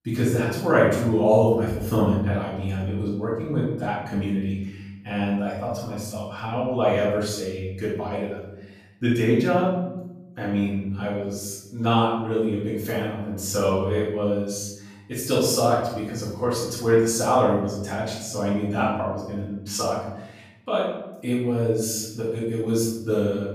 because that's where I drew all of my fulfillment at IBM. It was working with that community, and I thought to myself, how will I ever say goodbye to them? The day job, I mean, I was not really a big fan of, and so it was—it still sucked because, of course, it's where the salary was attached. So I knew that part was going to suck, but it was the—it was